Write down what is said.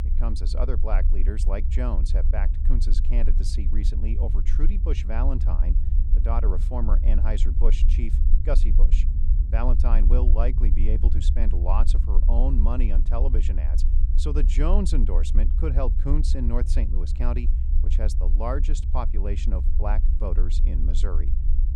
It comes as other black leaders like Jones have backed Kuntz's candidacy recently over Trudy Bush Valentine, the daughter of former Anheuser-Busch chief Gussie Bush. Valentine will likely be able to spend lots of her own money on television ads. So the Jones endorsement could help Coons in North St. Louis County, which has the largest population of black voters in Missouri.